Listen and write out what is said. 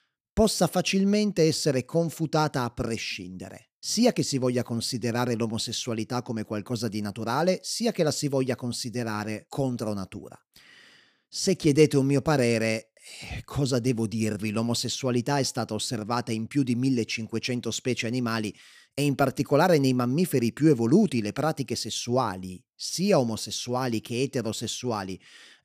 possa facilmente essere confutata a prescindere: sia che si voglia considerare l'omosessualità come qualcosa di naturale, sia che la si voglia considerare contro natura. Se chiedete un mio parere, cosa devo dirvi? L'omosessualità è stata osservata in più di 1500 specie animali e in particolare nei mammiferi più evoluti. Le pratiche sessuali, sia omosessuali che eterosessuali,